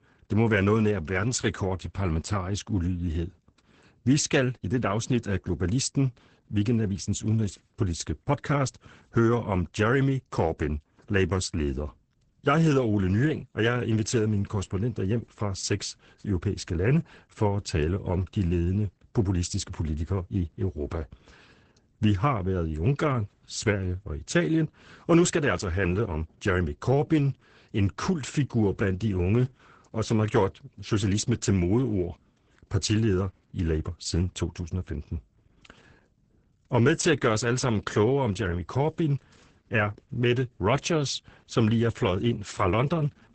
Det må være noget nær verdensrekord i parlamentarisk ulydighed. Vi skal i det afsnit af Globalisten, weekendavisens udenrigspolitiske podcast, høre om Jeremy Corbyn, Labour's leder. Jeg hedder Ole Nyeng, og jeg har inviteret mine korrespondenter hjem fra seks europæiske lande for at tale om de ledende populistiske politikere i Europa. Vi har været i Ungarn, Sverige og Italien. Og nu skal det altså handle om Jeremy Corbyn, en kultfigur blandt de unge, og som har gjort socialisme til modeord, partileder i Labour siden 2015. Og med til at gøre os alle sammen klogere om Jeremy Corbyn, er Mette Rogers, som lige er flået ind fra London